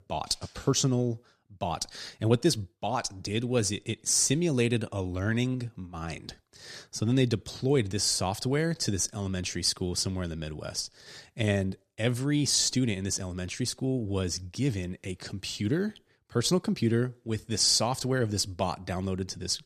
bot, a personal bot bot and what this bot did was it, it simulated a learning mind so then they deployed this software to this elementary school somewhere in the midwest and every student in this elementary school was given a computer personal computer with this software of this bot downloaded to this